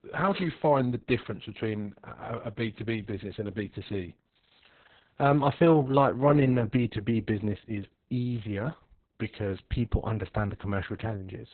How do you find the difference between a B two B business and a B two C? Um, I feel like running a B two B business is easier because people understand the commercial challenges.